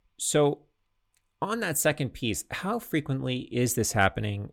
So on that second piece, how frequently is this happening?